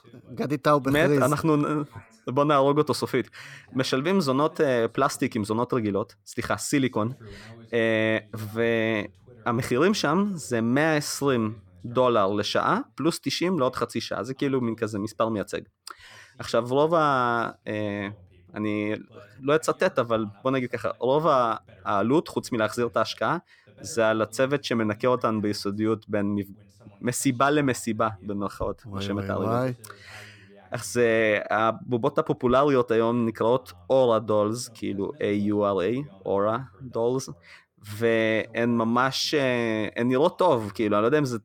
גדי טאו נכריז. מת, אנחנו... בוא נהרוג אותו סופית. משלבים זונות אה, פלסטיק עם זונות רגילות, סליחה, סיליקון. Uh, והמחירים שם זה 120 דולר לשעה, פלוס 90 לעוד חצי שעה, זה כאילו מין כזה מספר מייצג. עכשיו רוב ה... Uh, אני לא אצטט, אבל בוא נגיד ככה, רוב העלות, חוץ מלהחזיר את ההשקעה, זה על הצוות שמנקה אותן ביסודיות בין מבג... מסיבה למסיבה, במירכאות, מה שמתארגל. איך זה, הבובות הפופולריות היום נקראות אורה-דולס, כאילו A-U-R-A, אורה-דולס, והן ממש, הן נראות טוב, כאילו, אני לא יודע אם זה